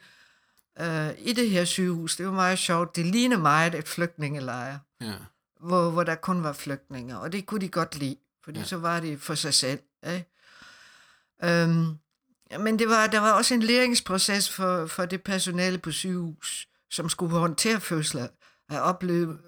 Uh, i det her sygehus. Det var meget sjovt. Det ligner meget et flygtningelejr, ja. hvor, hvor, der kun var flygtninger, og det kunne de godt lide, fordi det ja. så var det for sig selv. Eh? Um, ja, men det var, der var også en læringsproces for, for det personale på sygehus, som skulle håndtere fødsler at